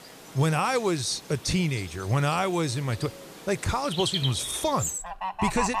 When I was a teenager, when I was in my – like, college bowl season was fun because it